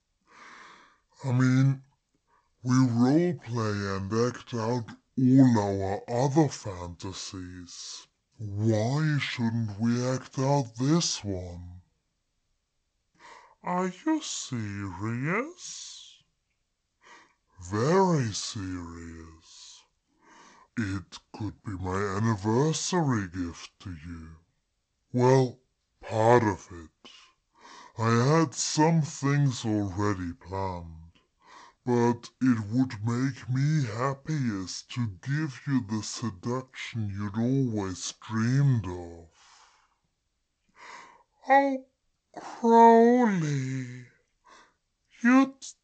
"i mean, we role play and act out all our other fantasies. why shouldn't we act out this one?" "are you serious?" "very serious. it could be my anniversary gift to you. well, part of it. i had some things already planned, but it would make me happiest to give you the seduction you'd always dreamed of." "oh, crowley, you'd